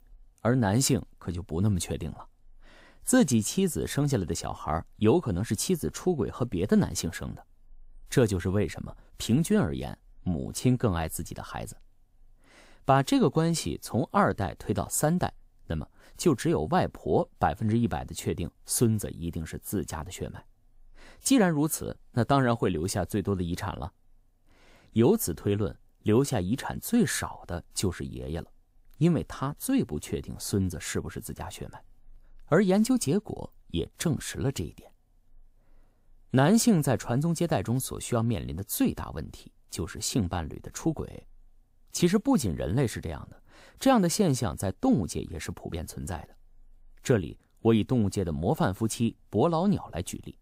而男性可就不那么确定了，自己妻子生下来的小孩有可能是妻子出轨和别的男性生的，这就是为什么平均而言母亲更爱自己的孩子。把这个关系从二代推到三代，那么就只有外婆百分之一百的确定孙子一定是自家的血脉。既然如此，那当然会留下最多的遗产了。由此推论，留下遗产最少的就是爷爷了。因为他最不确定孙子是不是自家血脉，而研究结果也证实了这一点。男性在传宗接代中所需要面临的最大问题就是性伴侣的出轨。其实不仅人类是这样的，这样的现象在动物界也是普遍存在的。这里我以动物界的模范夫妻伯劳鸟来举例